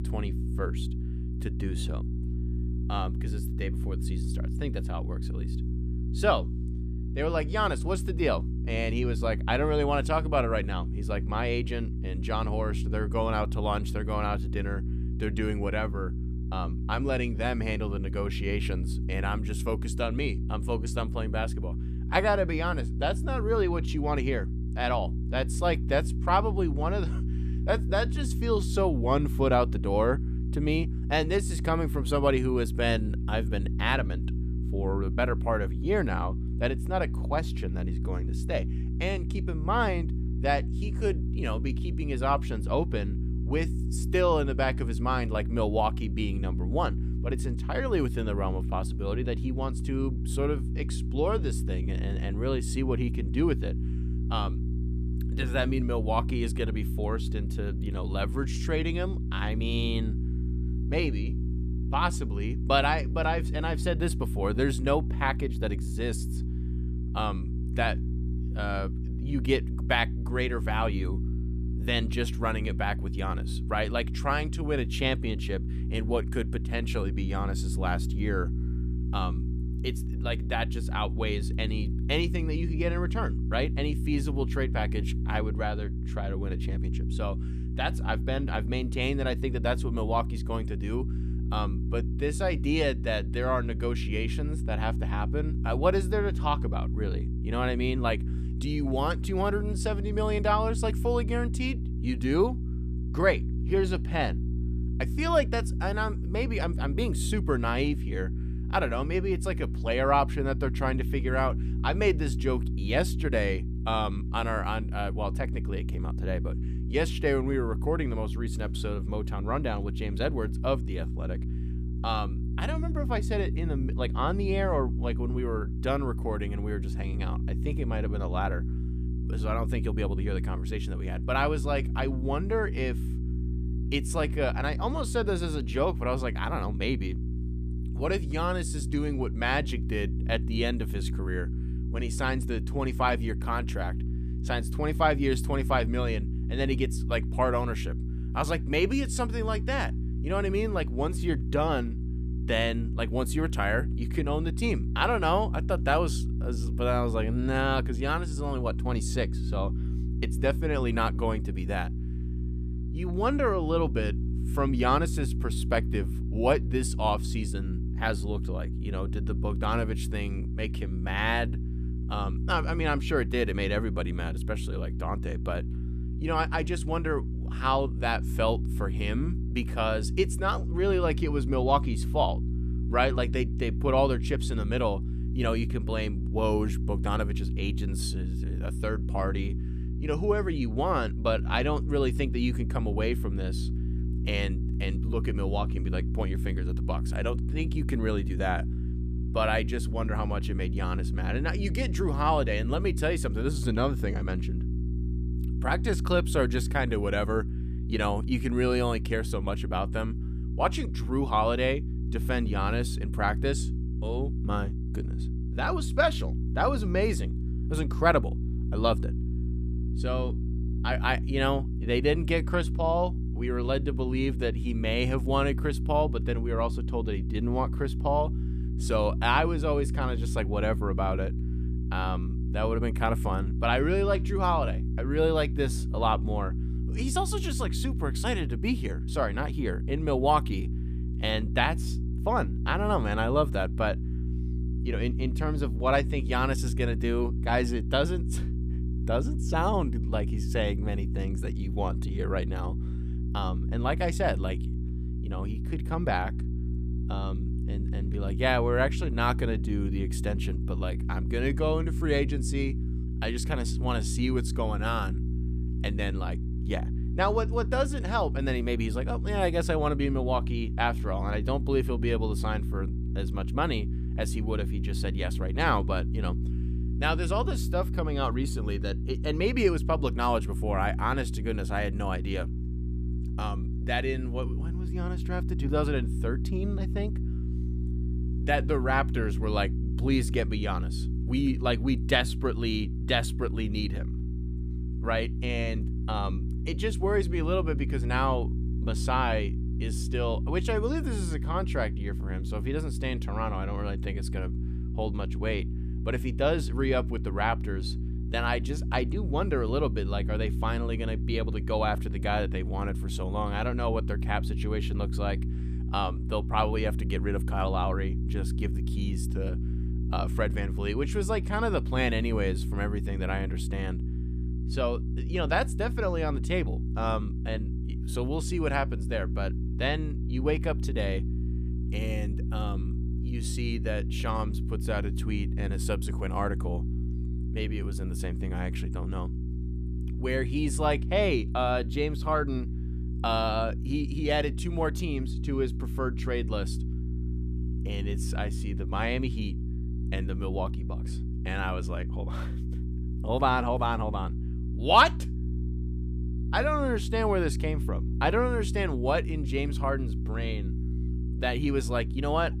21st to do so um because it's the day before the season starts i think that's how it works at least so they were like Giannis, what's the deal and he was like i don't really want to talk about it right now he's like my agent and john horst they're going out to lunch they're going out to dinner they're doing whatever um, I'm letting them handle the negotiations and I'm just focused on me. I'm focused on playing basketball. I gotta be honest, that's not really what you want to hear at all. That's like that's probably one of the that, that just feels so one foot out the door to me. And this is coming from somebody who has been, I've been adamant for a better part of a year now that it's not a question that he's going to stay. And keep in mind that he could, you know be keeping his options open, with still in the back of his mind like milwaukee being number one but it's entirely within the realm of possibility that he wants to sort of explore this thing and, and really see what he can do with it um, does that mean milwaukee is going to be forced into you know leverage trading him i mean maybe possibly but i but i've and i've said this before there's no package that exists um, that uh, you get back greater value. Than just running it back with Giannis, right? Like trying to win a championship in what could potentially be Giannis's last year, Um, it's like that just outweighs any anything that you could get in return, right? Any feasible trade package, I would rather try to win a championship. So that's I've been I've maintained that I think that that's what Milwaukee's going to do. Um, but this idea that there are negotiations that have to happen uh, what is there to talk about really you know what i mean like do you want $270 million like fully guaranteed you do great here's a pen i feel like that's and i'm maybe i'm, I'm being super naive here i don't know maybe it's like a player option that they're trying to figure out i made this joke yesterday um, on our on, uh, well, technically it came out today, but yesterday when we were recording the most recent episode of Motown Rundown with James Edwards of the Athletic, um, I don't remember if I said it in the, like on the air or like when we were done recording and we were just hanging out. I think it might have been the latter, so I don't think you'll be able to hear the conversation that we had. But I was like, I wonder if it's like, a, and I almost said this as a joke, but I was like, I don't know, maybe. What if Giannis is doing what Magic did at the end of his career? When he signs the twenty five year contract, signs twenty five years, twenty-five million, and then he gets like part ownership. I was like, maybe it's something like that. You know what I mean? Like once you're done, then like once you retire, you can own the team. I don't know. I thought that was but I was like, nah, cause Giannis is only what twenty six, so it's definitely not going to be that. You wonder a little bit from Giannis's perspective, what this offseason has looked like. You know, did the Bogdanovich thing make him mad? Um, I mean, I'm sure it did. It made everybody mad, especially like Dante. But, you know, I, I just wonder how that felt for him, because it's not really like it was Milwaukee's fault, right? Like they, they put all their chips in the middle. You know, you can blame Woj, Bogdanovich's agents, a third party, you know, whoever you want. But I don't really think that you can come away from this and and look at Milwaukee and be like, point your fingers at the Bucks. I don't think you can really do that. But I just wonder how much it made Giannis mad. And now you get Drew Holiday, and let me tell you something. This is another thing I mentioned. Practice clips are just kind of whatever. You know, you can really only care so much about them. Watching Drew Holiday defend Giannis in practice, oh my goodness. That was special. That was amazing. It was incredible. I loved it. So I, I you know, they didn't get Chris Paul. We were led to believe that he may have wanted Chris Paul, but then we were also told that he didn't want Chris Paul so i was always kind of just like whatever about it um, that would have been kind of fun but i really like drew holiday i really like this a lot more he's also just like super excited to be here sorry not here in milwaukee and that's fun i don't know man i love that but you know in, in terms of what i think Giannis is going to do guys it doesn't doesn't sound like he's saying many things that you want to hear right now um, and like i said like you know he could come back um and, and be like yeah we're actually not going to do the extension but like I'm going to go into free agency I just kind of want to see what's going on and then like yeah now what what doesn't help and then he, maybe he's like oh yeah I guess I want to be in Milwaukee after all and I don't believe he'll be able to sign for as much money as he would if he just said yes right now but you know now there's all this stuff coming out recently that it, and maybe it was public knowledge before I honest to goodness I had no idea um, that in what when was Giannis drafted? 2013, I think. That the Raptors were like, please get me Giannis. We like we desperately, desperately need him, right? And um, it just worries me a little bit because now Masai is still, which I believe this is a contract year for him. So if he doesn't stay in Toronto, I don't really think it's gonna hold much weight. But if he does re up with the Raptors. Then I just I do wonder a little bit like are they finally gonna be able to go after the guy that they wanted for so long? I don't know what their cap situation looks like. Um, they'll probably have to get rid of Kyle Lowry, just give the keys to uh, Fred Van VanVleet, which was like kind of the plan, anyways, from everything that I understand. So you know that's definitely on the table, um, and so we'll see what happens there. But then you wake up today, and um, you see that Shams puts out a tweet and a subsequent article. Maybe it was in the same thing, I actually don't know. Where he's like, hey, uh James Harden, uh he he added two more teams to his preferred trade list. And it's I see the Miami Heat and the Milwaukee Bucks. And I was like, Hold on. hold on, hold on, hold on. What? I don't understand where this came from. I don't understand what in James Harden's brain that he was like, you know what?